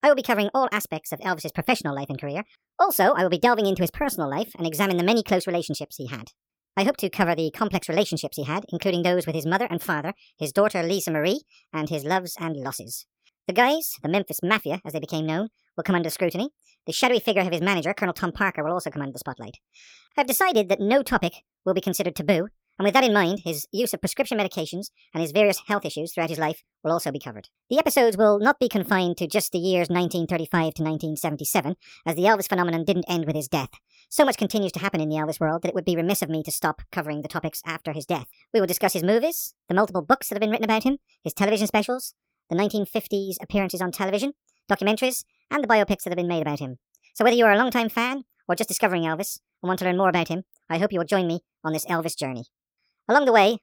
I will be covering all aspects of Elvis's professional life and career. Also, I will be delving into his personal life and examine the many close relationships he had. I hope to cover the complex relationships he had, including those with his mother and father, his daughter Lisa Marie, and his loves and losses. The guys, the Memphis Mafia, as they became known, will come under scrutiny. The shadowy figure of his manager, Colonel Tom Parker, will also come under the spotlight. I have decided that no topic will be considered taboo, and with that in mind, his use of prescription medications and his various health issues throughout his life will also be covered. The episodes will not be confined to just the years 1935 to 1977, as the Elvis phenomenon didn't end with his death. So much continues to happen in the Elvis world that it would be remiss of me to stop covering the topics after his death. We will discuss his movies, the multiple books that have been written about him, his television specials, the 1950s appearances on television, documentaries, and the biopics that have been made about him. So, whether you are a longtime fan or just discovering Elvis and want to learn more about him, I hope you will join me on this Elvis journey. Along the way,